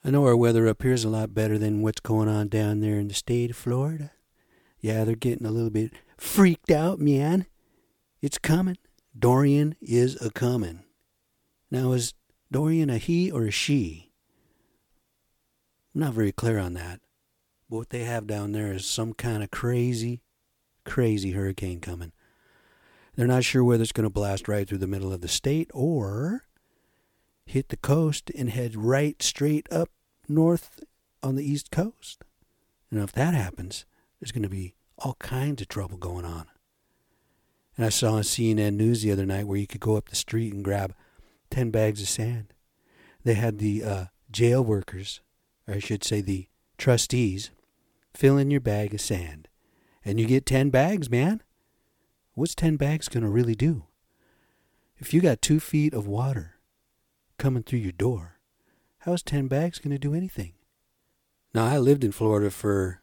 I know our weather up here is a lot better than what's going on down there in the state of Florida. Yeah, they're getting a little bit freaked out, man. It's coming. Dorian is a-coming. Now, is. Dorian, a he or a she? I'm not very clear on that. But what they have down there is some kind of crazy, crazy hurricane coming. They're not sure whether it's going to blast right through the middle of the state or hit the coast and head right straight up north on the east coast. And if that happens, there's going to be all kinds of trouble going on. And I saw on CNN news the other night where you could go up the street and grab. 10 bags of sand they had the uh jail workers or I should say the trustees fill in your bag of sand and you get 10 bags man what's 10 bags going to really do if you got 2 feet of water coming through your door how's 10 bags going to do anything now i lived in florida for